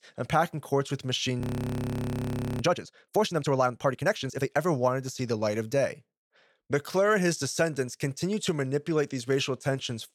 and packing courts with machine judges, forcing them to rely on party connections if they ever wanted to see the light of day. McClure and his descendants continued to manipulate these racial tensions